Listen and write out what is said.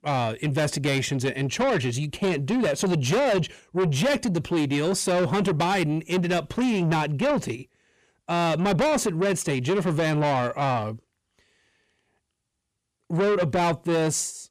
Uh, investigations and charges. You can't do that. So the judge rejected the plea deal. So Hunter Biden ended up pleading not guilty. Uh my boss at Red State, Jennifer Van Laar, uh wrote about this